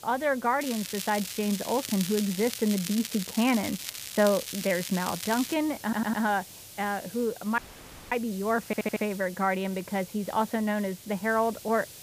other guardians besides James Olsen who exist in the DC canon. So there's Mal Duncan, uh, uh, who might be your favorite guardian because he's also known as the Herald or